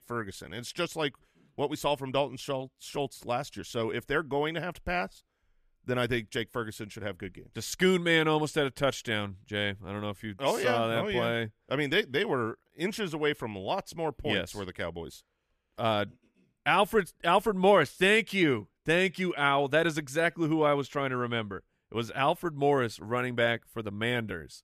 Ferguson. It's just like what we saw from Dalton Schultz last year. So if they're going to have to pass, then I think Jake Ferguson should have good games. The Scoon man almost had a touchdown, Jay. I don't know if you oh, saw yeah. that oh, play. Yeah. I mean, they, they were inches away from lots more points for yes. the Cowboys. Uh, Alfred Alfred Morris, thank you, thank you, Owl. That is exactly who I was trying to remember. It was Alfred Morris, running back for the Manders.